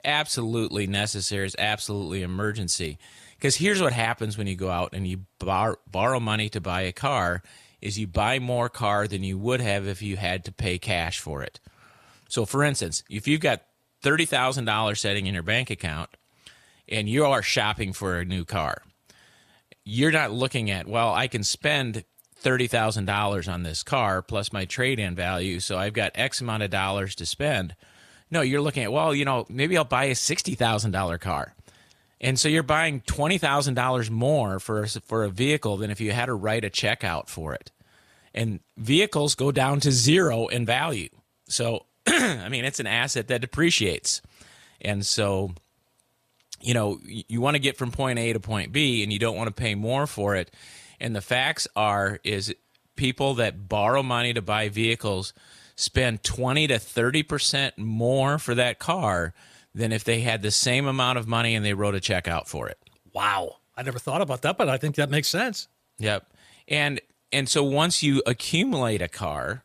absolutely necessary it's absolutely emergency because here's what happens when you go out and you bar- borrow money to buy a car is you buy more car than you would have if you had to pay cash for it. So, for instance, if you've got $30,000 setting in your bank account and you are shopping for a new car, you're not looking at, well, I can spend $30,000 on this car plus my trade in value. So, I've got X amount of dollars to spend. No, you're looking at, well, you know, maybe I'll buy a $60,000 car. And so you're buying $20,000 more for a, for a vehicle than if you had to write a checkout for it. And vehicles go down to zero in value. So, I mean, it's an asset that depreciates. And so, you know, you, you wanna get from point A to point B and you don't wanna pay more for it. And the facts are is people that borrow money to buy vehicles spend 20 to 30% more for that car than if they had the same amount of money and they wrote a check out for it. Wow. I never thought about that, but I think that makes sense. Yep. And and so once you accumulate a car,